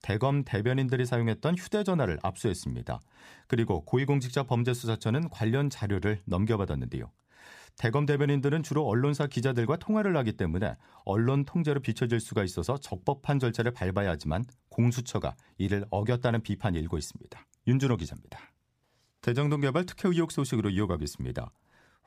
대검 대변인들이 사용했던 휴대전화를 압수했습니다. 그리고 고위공직자 범죄수사처는 관련 자료를 넘겨받았는데요. 대검 대변인들은 주로 언론사 기자들과 통화를 하기 때문에 언론 통제로 비춰질 수가 있어서 적법한 절차를 밟아야 하지만 공수처가 이를 어겼다는 비판이 일고 있습니다. 윤준호 기자입니다. 대정동 개발 특혜 의혹 소식으로 이어가겠습니다.